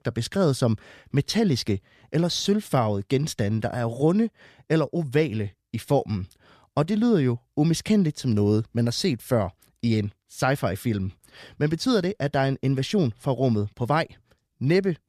beskrevet som metalliske eller sølvfarvede genstande, der er runde eller ovale i formen. Og det lyder jo umiskendeligt som noget, man har set før igen sci-fi film. Men betyder det, at der er en invasion fra rummet på vej? Næppe,